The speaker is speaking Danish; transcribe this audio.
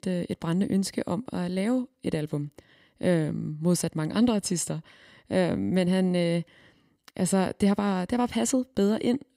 øh, et brændende ønske om at lave et album modsat mange andre artister. Men han, altså, det har bare, bare passet bedre ind